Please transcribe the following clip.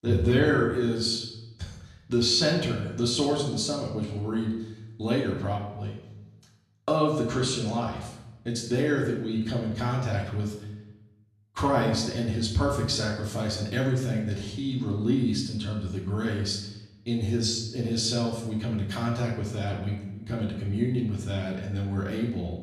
That mm-hmm. there is the center, the source and the summit, which we'll read later probably, of the Christian life. It's there that we come in contact with Christ and his perfect sacrifice and everything that he released in terms of the grace in his in his self. We come into contact with that, we come into communion with that, and then we're able